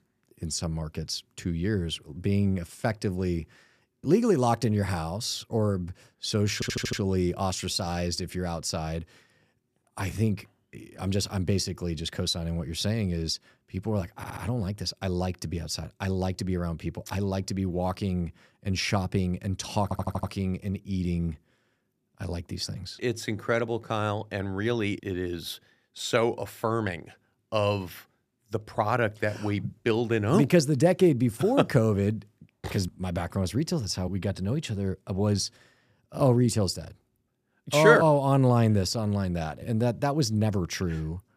in some markets, two years, being effectively legally locked in your house or socially ostracized if you're outside. I think I'm just, I'm basically just co signing what you're saying is people are like, I don't like this. I like to be outside. I like to be around people. I like to be walking and shopping and talking and eating. I like these things. It's incredible, Kyle. And really, it is so affirming of the product that we build and own. Because the decade before COVID, because my background was retail, that's how we got to know each other, was, oh, retail's dead. Sure. Oh, oh, online this, online that. And that, that was never true.